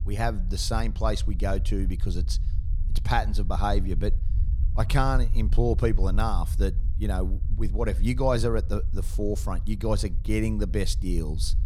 we have the same place we go to because it's it's patterns of behavior but i can't implore people enough that you know with whatever you guys are at the, the forefront you guys are getting the best deals